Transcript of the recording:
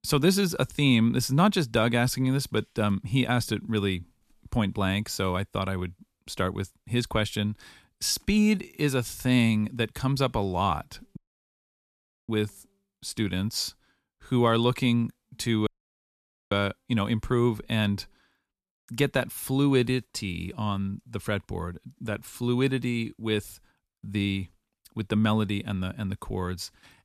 so this is a theme this is not just doug asking you this but um, he asked it really point blank so I thought I would start with his question speed is a thing that comes up a lot with students who are looking to uh, you know improve and get that fluidity on the fretboard that fluidity with the with the melody and the and the chords